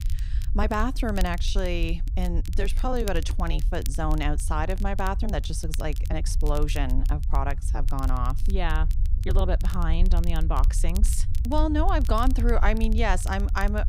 my bathroom and actually and there's probably about a 20 foot zone outside of my bathroom that just looks like an explosion of products have gone off yeah you're a little bit behind on the unboxings well, no, I've gone through. I mean, yes, i'm I'm